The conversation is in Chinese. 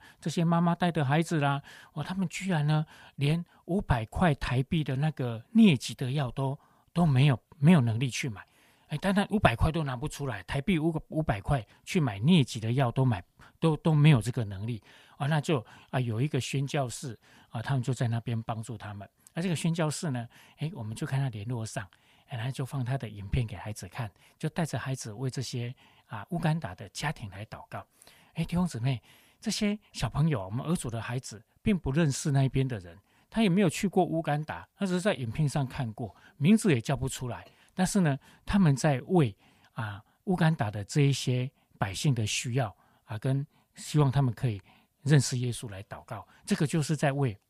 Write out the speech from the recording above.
，这些妈妈带的孩子啦、啊，哦，他们居然呢连五百块台币的那个疟疾的药都都没有，没有能力去买。哎，但他五百块都拿不出来，台币五五百块去买疟疾的药都买，都都没有这个能力啊！那就啊，有一个宣教士啊，他们就在那边帮助他们。那、啊、这个宣教士呢，哎，我们就看他联络上，哎，他就放他的影片给孩子看，就带着孩子为这些啊乌干达的家庭来祷告。哎，弟兄姊妹，这些小朋友，我们儿主的孩子并不认识那边的人，他也没有去过乌干达，他只是在影片上看过，名字也叫不出来。但是呢，他们在为啊、呃、乌干达的这一些百姓的需要啊，跟希望他们可以认识耶稣来祷告，这个就是在为